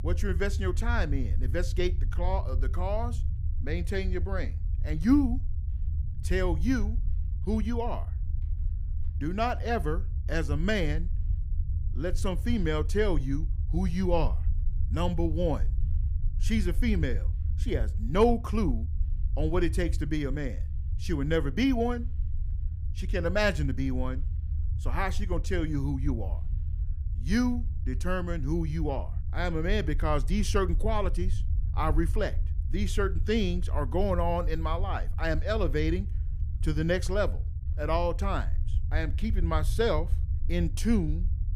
what you're investing your time in. Investigate the the cause. Maintain your brain, and you tell you who you are. Do not ever, as a man, let some female tell you who you are. Number one, she's a female. She has no clue on what it takes to be a man. She would never be one. She can't imagine to be one. So, how is she gonna tell you who you are? You determine who you are. I am a man because these certain qualities I reflect. These certain things are going on in my life. I am elevating to the next level. At all times, I am keeping myself in tune